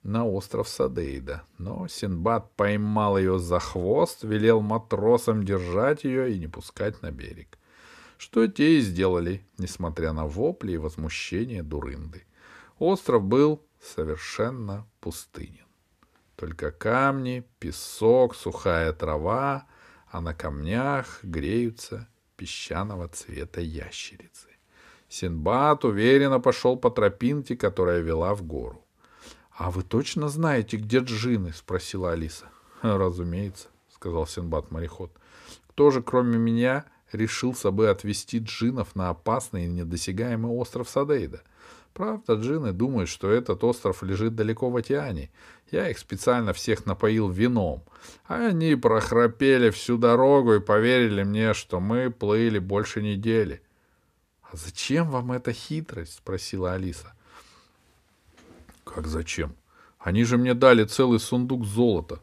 на остров Садейда. Но Синбад поймал ее за хвост, велел матросам держать ее и не пускать на берег. Что те и сделали, несмотря на вопли и возмущение дурынды. Остров был совершенно пустынен. Только камни, песок, сухая трава, а на камнях греются песчаного цвета ящерицы. Синбад уверенно пошел по тропинке, которая вела в гору. «А вы точно знаете, где джины?» — спросила Алиса. «Разумеется», — сказал Синбад мореход «Кто же, кроме меня, решился бы отвезти джинов на опасный и недосягаемый остров Садейда? Правда, джины думают, что этот остров лежит далеко в океане. Я их специально всех напоил вином. А они прохрапели всю дорогу и поверили мне, что мы плыли больше недели». «А зачем вам эта хитрость?» — спросила Алиса. Как зачем? Они же мне дали целый сундук золота